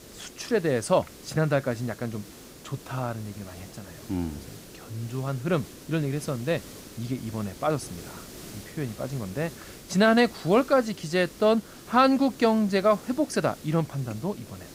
수출에 대해서 지난달까지는 약간 좀 좋다라는 얘기를 많이 했잖아요 음. 그래서 이제 견조한 흐름 이런 얘기를 했었는데 이게 이번에 빠졌습니다. 이 표현이 빠진 건데 지난해 9월까지 기재했던 한국 경제가 회복세다 이런 판단도 이번에